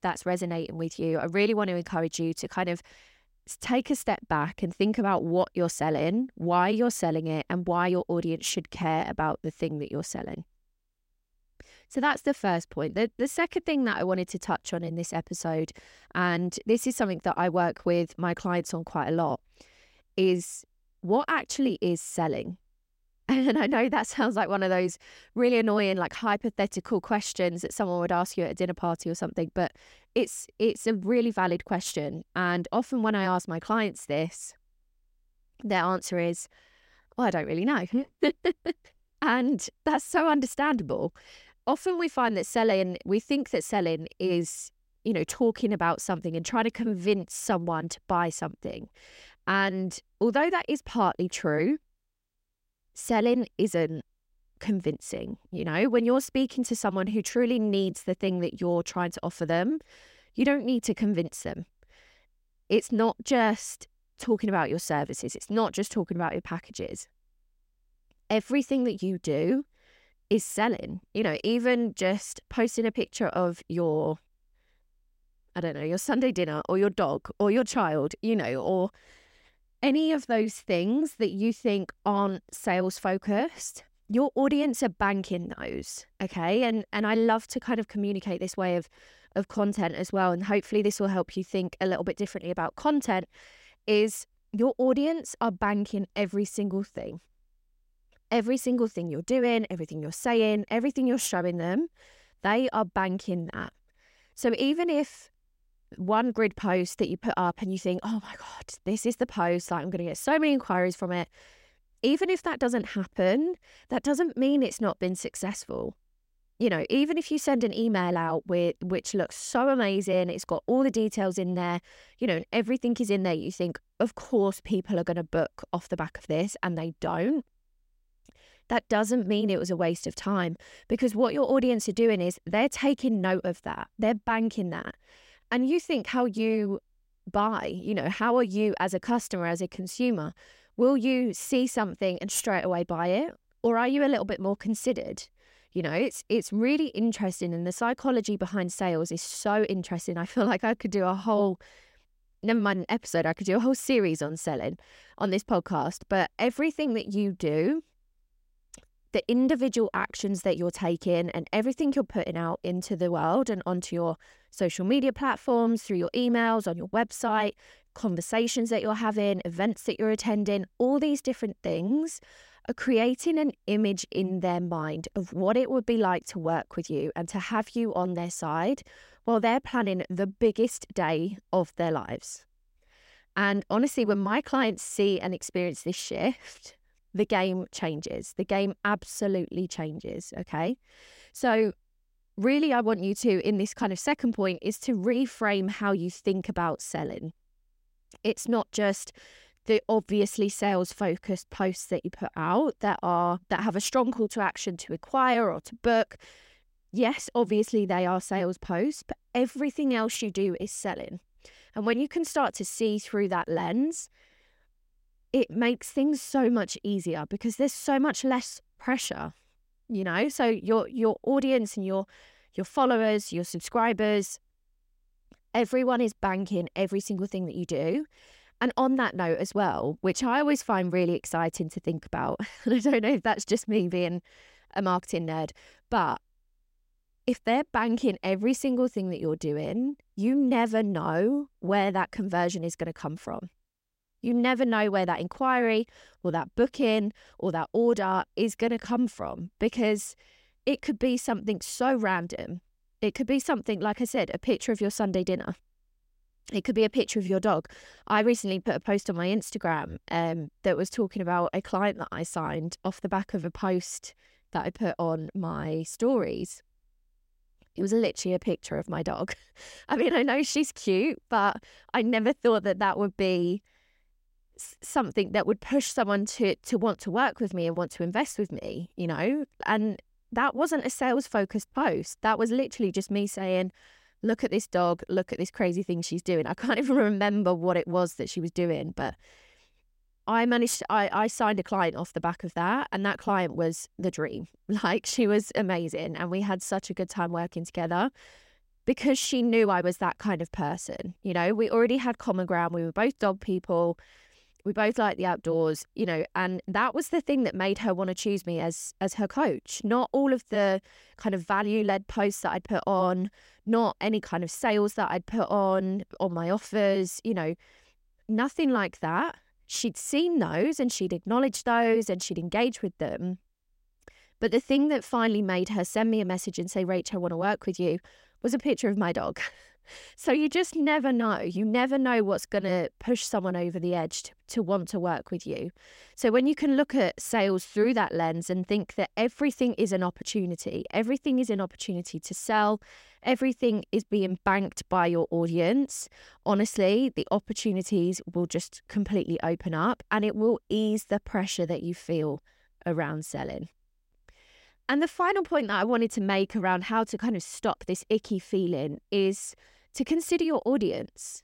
that's resonating with you, I really want to encourage you to kind of take a step back and think about what you're selling, why you're selling it, and why your audience should care about the thing that you're selling. So that's the first point. The, the second thing that I wanted to touch on in this episode, and this is something that I work with my clients on quite a lot, is what actually is selling and i know that sounds like one of those really annoying like hypothetical questions that someone would ask you at a dinner party or something but it's it's a really valid question and often when i ask my clients this their answer is well i don't really know and that's so understandable often we find that selling we think that selling is you know talking about something and trying to convince someone to buy something and although that is partly true Selling isn't convincing. You know, when you're speaking to someone who truly needs the thing that you're trying to offer them, you don't need to convince them. It's not just talking about your services, it's not just talking about your packages. Everything that you do is selling. You know, even just posting a picture of your, I don't know, your Sunday dinner or your dog or your child, you know, or any of those things that you think aren't sales focused, your audience are banking those. Okay, and and I love to kind of communicate this way of of content as well. And hopefully, this will help you think a little bit differently about content. Is your audience are banking every single thing, every single thing you're doing, everything you're saying, everything you're showing them? They are banking that. So even if one grid post that you put up and you think oh my god this is the post like i'm going to get so many inquiries from it even if that doesn't happen that doesn't mean it's not been successful you know even if you send an email out with which looks so amazing it's got all the details in there you know and everything is in there you think of course people are going to book off the back of this and they don't that doesn't mean it was a waste of time because what your audience are doing is they're taking note of that they're banking that and you think how you buy you know how are you as a customer as a consumer will you see something and straight away buy it or are you a little bit more considered you know it's it's really interesting and the psychology behind sales is so interesting i feel like i could do a whole never mind an episode i could do a whole series on selling on this podcast but everything that you do the individual actions that you're taking and everything you're putting out into the world and onto your social media platforms, through your emails, on your website, conversations that you're having, events that you're attending, all these different things are creating an image in their mind of what it would be like to work with you and to have you on their side while they're planning the biggest day of their lives. And honestly, when my clients see and experience this shift, the game changes the game absolutely changes okay so really i want you to in this kind of second point is to reframe how you think about selling it's not just the obviously sales focused posts that you put out that are that have a strong call to action to acquire or to book yes obviously they are sales posts but everything else you do is selling and when you can start to see through that lens it makes things so much easier because there's so much less pressure you know so your your audience and your your followers your subscribers everyone is banking every single thing that you do and on that note as well which i always find really exciting to think about i don't know if that's just me being a marketing nerd but if they're banking every single thing that you're doing you never know where that conversion is going to come from you never know where that inquiry or that booking or that order is going to come from because it could be something so random. It could be something, like I said, a picture of your Sunday dinner. It could be a picture of your dog. I recently put a post on my Instagram um, that was talking about a client that I signed off the back of a post that I put on my stories. It was literally a picture of my dog. I mean, I know she's cute, but I never thought that that would be something that would push someone to to want to work with me and want to invest with me you know and that wasn't a sales focused post that was literally just me saying look at this dog look at this crazy thing she's doing i can't even remember what it was that she was doing but i managed I, I signed a client off the back of that and that client was the dream like she was amazing and we had such a good time working together because she knew i was that kind of person you know we already had common ground we were both dog people we both like the outdoors, you know, and that was the thing that made her want to choose me as as her coach, not all of the kind of value led posts that I'd put on, not any kind of sales that I'd put on on my offers, you know, nothing like that. She'd seen those and she'd acknowledged those and she'd engage with them. But the thing that finally made her send me a message and say Rachel, I want to work with you was a picture of my dog. So, you just never know. You never know what's going to push someone over the edge to want to work with you. So, when you can look at sales through that lens and think that everything is an opportunity, everything is an opportunity to sell, everything is being banked by your audience, honestly, the opportunities will just completely open up and it will ease the pressure that you feel around selling. And the final point that I wanted to make around how to kind of stop this icky feeling is to consider your audience